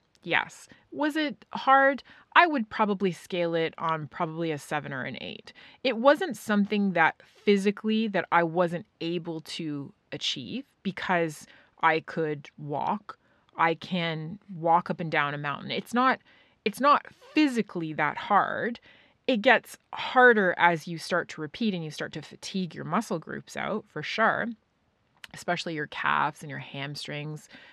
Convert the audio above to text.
Yes. Was it hard? I would probably scale it on probably a 7 or an 8. It wasn't something that physically that I wasn't able to achieve because I could walk. I can walk up and down a mountain. It's not it's not physically that hard. It gets harder as you start to repeat and you start to fatigue your muscle groups out, for sure. Especially your calves and your hamstrings,